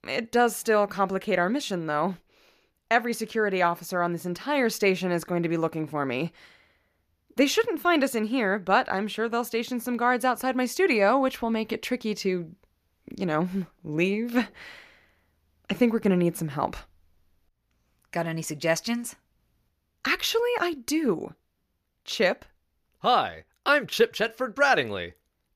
It does still complicate our mission, though. Every security officer on this entire station is going to be looking for me. They shouldn't find us in here, but I'm sure they'll station some guards outside my studio, which will make it tricky to, you know, leave. I think we're gonna need some help. Got any suggestions? Actually, I do. Chip? Hi, I'm Chip Chetford Braddingly.